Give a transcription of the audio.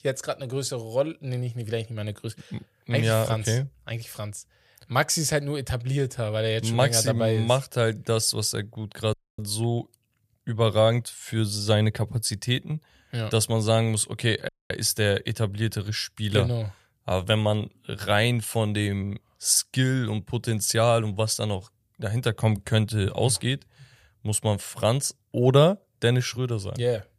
jetzt gerade eine größere Rolle. Ne, nicht vielleicht nicht meine eine größere Eigentlich, ja, okay. Eigentlich Franz. Maxi ist halt nur etablierter, weil er jetzt schon Maxi länger dabei ist. Maxi macht halt das, was er gut gerade so überragend für seine Kapazitäten, ja. dass man sagen muss, okay, er ist der etabliertere Spieler. Genau. Aber wenn man rein von dem Skill und Potenzial und was dann auch dahinter kommen könnte, ausgeht, ja. muss man Franz oder Dennis Schröder sein. Yeah.